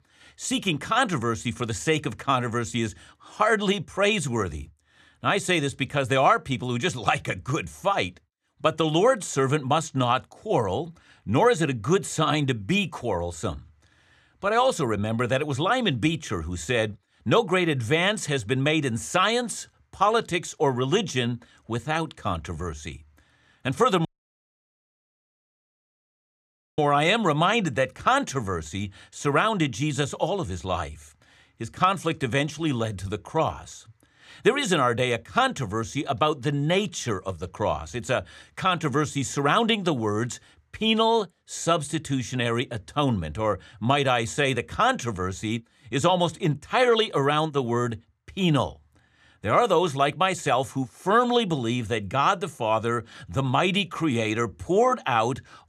Seeking controversy for the sake of controversy is hardly praiseworthy. Now, I say this because there are people who just like a good fight. But the Lord's servant must not quarrel, nor is it a good sign to be quarrelsome. But I also remember that it was Lyman Beecher who said, No great advance has been made in science, Politics or religion without controversy. And furthermore, I am reminded that controversy surrounded Jesus all of his life. His conflict eventually led to the cross. There is in our day a controversy about the nature of the cross. It's a controversy surrounding the words penal substitutionary atonement. Or might I say, the controversy is almost entirely around the word penal. There are those like myself who firmly believe that God the Father, the mighty Creator, poured out